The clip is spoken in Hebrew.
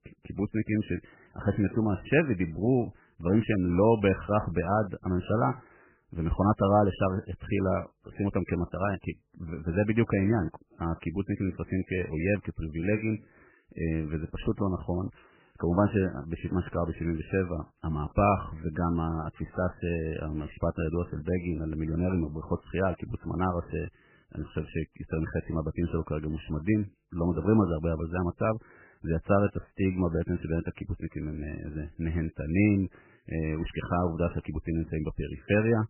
קיבוצניקים, שאחרי שהם יצאו מהשבי, דיברו דברים שהם לא בהכרח בעד הממשלה, ומכונת הרעל ישר התחילה, שים אותם כמטרה, כי, ו- וזה בדיוק העניין, הקיבוצניקים נתפסים כאויב, כפריבילגים. וזה פשוט לא נכון. כמובן שמה שבש... שקרה ב-77, המהפך וגם התפיסה ש... המשפט הידוע של בגין על מיליונרים, על בריכות שחייה, על קיבוץ מנרה, שאני חושב שיותר מחצי מהבתים שלו כרגע מושמדים, לא מדברים על זה הרבה, אבל זה המצב, זה יצר את הסטיגמה בעצם שבאמת הקיבוצים כי הם איזה נהנתנים, הושכחה העובדה שהקיבוצים נמצאים בפריפריה,